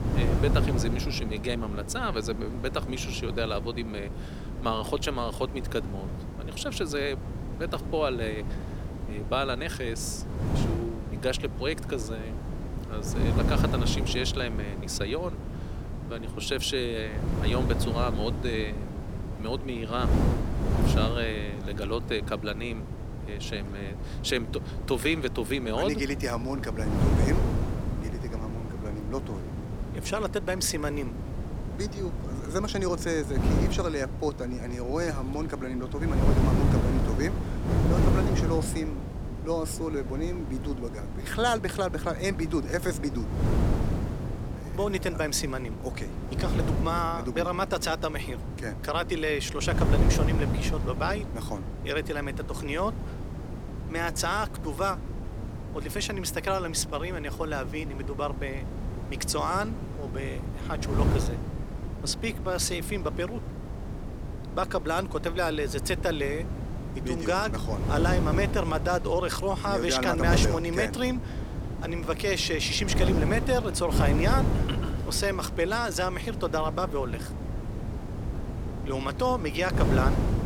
בטח אם זה מישהו שמגיע עם המלצה, וזה בטח מישהו שיודע לעבוד עם מערכות שמערכות מתקדמות, אני חושב שזה בטח פה על בעל הנכס, שהוא ניגש לפרויקט כזה, אז לקחת אנשים שיש להם ניסיון, ואני חושב שהיום בצורה מאוד, מאוד מהירה אפשר לגלות קבלנים שהם, שהם טובים וטובים מאוד. אני גיליתי המון קבלנים טובים, וגיליתי גם המון קבלנים לא טובים. אפשר לתת בהם סימנים. בדיוק, אז זה מה שאני רוצה, זה כי אי אפשר לייפות, אני, אני רואה המון קבלנים לא טובים, אני רואה גם המון קבלנים טובים, אני רואה קבלנים שלא עושים, לא עשו לבונים בידוד בגג. בכלל, בכלל, בכלל, אין בידוד, אפס בידוד. בואו ניתן בהם סימנים, אוקיי. ניקח לדוגמה, לדוגמה ברמת הצעת המחיר, כן. קראתי לשלושה קבלנים שונים לפגישות בבית, נכון, הראתי להם את התוכניות, מההצעה הכתובה, עוד לפני שאני מסתכל על המספרים אני יכול להבין אם מדובר במקצוען או באחד שהוא לא כזה, מספיק בסעיפים בפירוט, בא קבלן כותב לי על איזה צטע ל... לה... עיתון גג, נכון. עלה עם המטר מדד אורך רוחב, יש כאן 180 כן. מטרים, כן. אני מבקש 60 שקלים למטר לצורך העניין, עושה מכפלה, זה המחיר, תודה רבה והולך. לעומתו, מגיע קבלן